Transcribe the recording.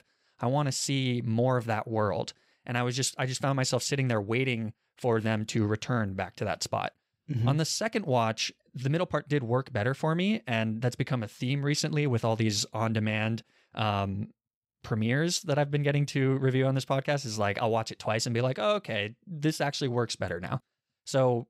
I want to see more of that world. And I was just, I just found myself sitting there waiting for them to return back to that spot. Mm-hmm. On the second watch, the middle part did work better for me, and that's become a theme recently with all these on-demand um, premieres that I've been getting to review on this podcast. Is like I'll watch it twice and be like, oh, "Okay, this actually works better now." So